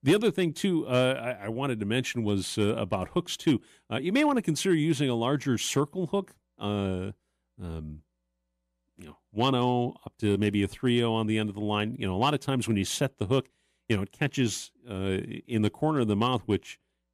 the other thing too, uh, I, I wanted to mention was uh, about hooks too. Uh, you may want to consider using a larger circle hook, uh, um, you know, one o up to maybe a three o on the end of the line. You know, a lot of times when you set the hook, you know, it catches uh, in the corner of the mouth, which